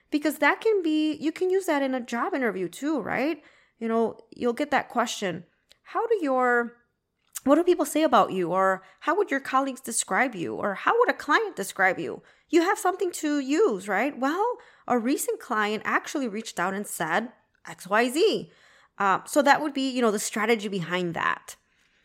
because that can be you can use that in a job interview, too, right? You know, you'll get that question, "How do your what do people say about you or how would your colleagues describe you or how would a client describe you you have something to use right well a recent client actually reached out and said xyz uh, so that would be you know the strategy behind that